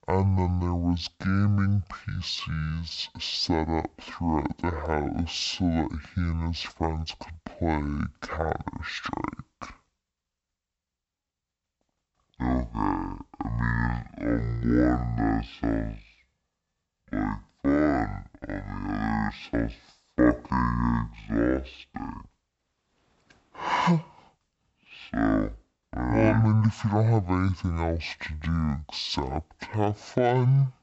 and then there was gaming PCs set up throughout the house so that he and his friends could play Counter Strike. Okay, I mean, on one that sounds like fun. On the other, it sounds fucking exhausting. So, well, I mean, if you don't have anything else to do except have fun,